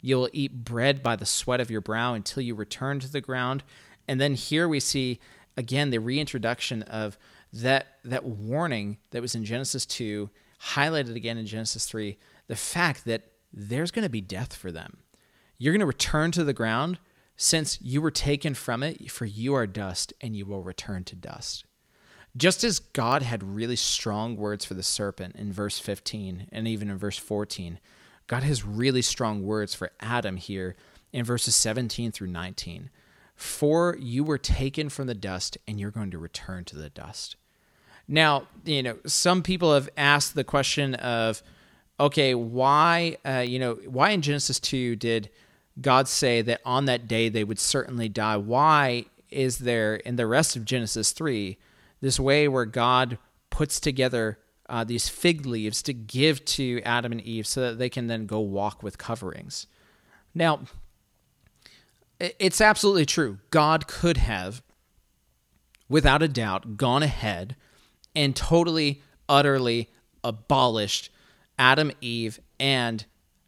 You will eat bread by the sweat of your brow until you return to the ground. And then here we see again the reintroduction of that, that warning that was in Genesis 2, highlighted again in Genesis 3, the fact that there's gonna be death for them. You're gonna return to the ground since you were taken from it, for you are dust and you will return to dust just as god had really strong words for the serpent in verse 15 and even in verse 14 god has really strong words for adam here in verses 17 through 19 for you were taken from the dust and you're going to return to the dust now you know some people have asked the question of okay why uh, you know why in genesis 2 did god say that on that day they would certainly die why is there in the rest of genesis 3 this way where God puts together uh, these fig leaves to give to Adam and Eve so that they can then go walk with coverings. Now, it's absolutely true. God could have, without a doubt, gone ahead and totally, utterly abolished Adam, Eve, and